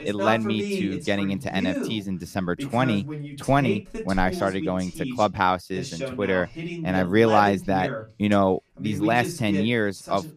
it led me to getting into nfts in december 2020 when i started going to clubhouses and twitter and i realized that you know these last 10 years of